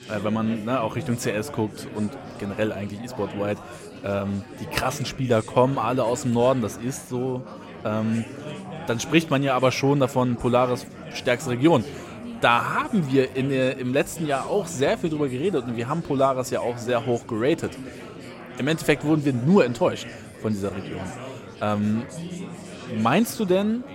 äh, wenn man ne, auch Richtung CS guckt und generell eigentlich eSport-wide, ähm, die krassen Spieler kommen alle aus dem Norden, das ist so. Ähm, dann spricht man ja aber schon davon, Polaris stärkste Region. Da haben wir in, im letzten Jahr auch sehr viel drüber geredet. Und wir haben Polaris ja auch sehr hoch geratet. Im Endeffekt wurden wir nur enttäuscht von dieser Region. Ähm, meinst du denn